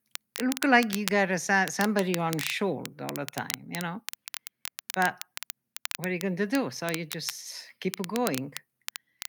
look like you got somebody on shoulder all the time, you know, but what are you going to do so you just keep going